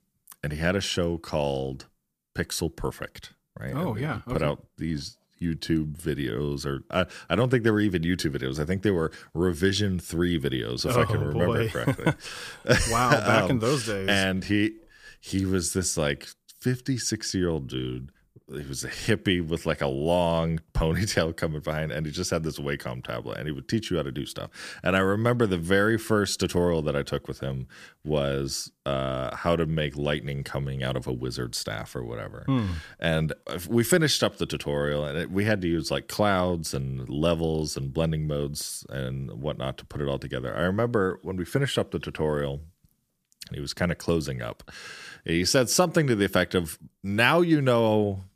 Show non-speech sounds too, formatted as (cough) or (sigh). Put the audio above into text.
and he had a show called pixel perfect right oh and yeah put okay. out these youtube videos or uh, i don't think they were even youtube videos i think they were revision three videos if oh, i can remember it correctly (laughs) wow back (laughs) um, in those days and he he was this like 56 year old dude. He was a hippie with like a long ponytail coming behind, and he just had this Wacom tablet and he would teach you how to do stuff. And I remember the very first tutorial that I took with him was uh, how to make lightning coming out of a wizard staff or whatever. Hmm. And we finished up the tutorial and it, we had to use like clouds and levels and blending modes and whatnot to put it all together. I remember when we finished up the tutorial. He was kind of closing up. He said something to the effect of, "Now you know